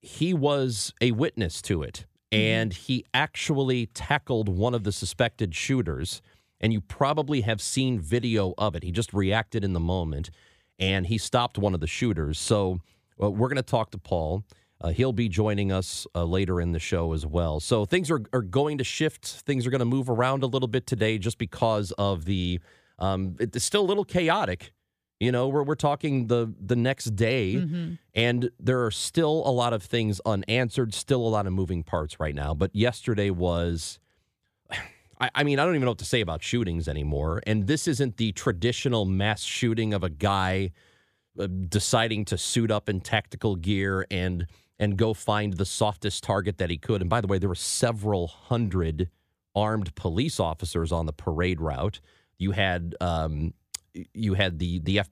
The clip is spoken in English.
he was a witness to it, mm-hmm. and he actually tackled one of the suspected shooters. And you probably have seen video of it. He just reacted in the moment, and he stopped one of the shooters. So uh, we're going to talk to Paul. Uh, he'll be joining us uh, later in the show as well. So things are, are going to shift. Things are going to move around a little bit today, just because of the. Um, it's still a little chaotic, you know. We're we're talking the the next day, mm-hmm. and there are still a lot of things unanswered. Still a lot of moving parts right now. But yesterday was. I mean, I don't even know what to say about shootings anymore. And this isn't the traditional mass shooting of a guy deciding to suit up in tactical gear and and go find the softest target that he could. And by the way, there were several hundred armed police officers on the parade route. You had um, you had the the